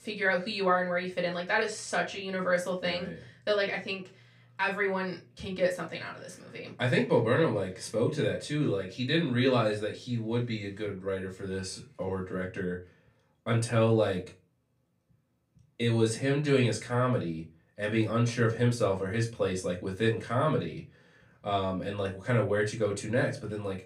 figure out who you are and where you fit in. Like, that is such a universal thing right. that, like, I think everyone can get something out of this movie. I think Bo Burnham like spoke to that too. Like he didn't realize that he would be a good writer for this or director until like it was him doing his comedy and being unsure of himself or his place like within comedy. Um, and like what well, kind of where to go to next but then like